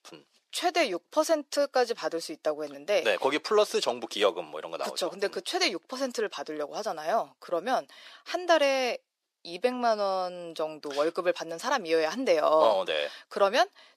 최대 6%까지 받을 수 있다고 했는데, 네, 거기 플러스 정부 기여금 뭐 이런 거나오죠 그렇죠. 근데 음. 그 최대 6%를 받으려고 하잖아요. 그러면 한 달에 200만원 정도 월급을 받는 사람이어야 한대요. 어, 네. 그러면